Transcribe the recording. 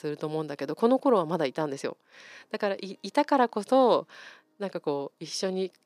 ると思うんだけどこの頃はまだいたんですよだからい,いたからこそなんかこう一緒に